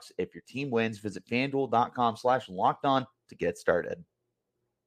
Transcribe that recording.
If your team wins, visit fanduel.com slash locked on to get started.